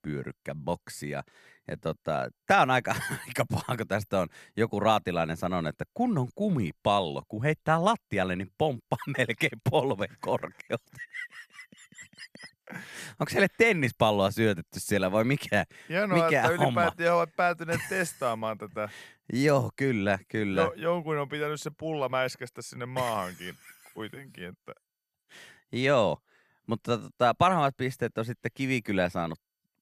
ja Tota, tämä on aika paha, kun tästä on joku raatilainen sanonut, että kun on kumipallo, kun heittää lattialle, niin pomppaa melkein polven korkeuteen. Onko siellä tennispalloa syötetty siellä vai mikä Joo, että ylipäätään ovat päätyneet testaamaan tätä. Joo, kyllä, kyllä. Jo, jonkun on pitänyt se pulla mäiskästä sinne maahankin kuitenkin. Että... Joo, mutta tota, parhaat pisteet on sitten Kivikylä saanut